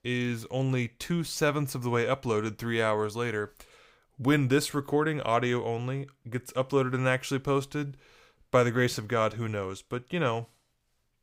is only two sevenths of the way uploaded three hours later, when this recording, audio only, gets uploaded and actually posted, by the grace of God, who knows? But, you know,